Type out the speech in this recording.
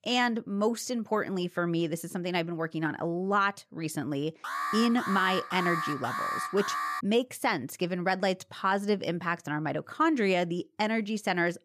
And most importantly for me, this is something I've been working on a lot recently in my energy levels, which makes sense given red light's positive impacts on our mitochondria, the energy centers